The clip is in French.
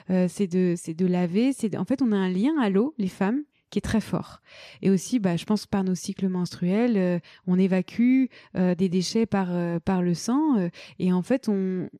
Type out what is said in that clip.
c'est, de, c'est de laver. C'est de... en fait, on a un lien à l'eau, les femmes, qui est très fort. Et aussi, bah, je pense par nos cycles menstruels, euh, on évacue euh, des déchets par euh, par le sang. Euh, et en fait, on,